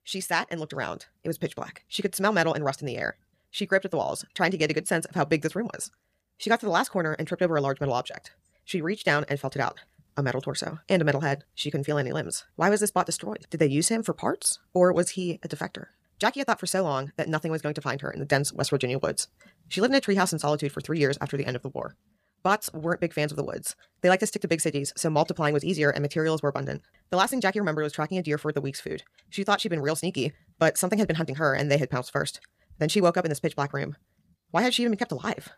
She sat and looked around. It was pitch black. She could smell metal and rust in the air. She gripped at the walls, trying to get a good sense of how big this room was. She got to the last corner and tripped over a large metal object. She reached down and felt it out. A metal torso and a metal head. She couldn't feel any limbs. Why was this bot destroyed? Did they use him for parts? Or was he a defector? Jackie had thought for so long that nothing was going to find her in the dense West Virginia woods. She lived in a treehouse in solitude for three years after the end of the war. Bots weren't big fans of the woods. They liked to stick to big cities, so multiplying was easier and materials were abundant. The last thing Jackie remembered was tracking a deer for the week's food. She thought she'd been real sneaky. But something had been hunting her, and they had pounced first. Then she woke up in this pitch black room. Why had she even been kept alive?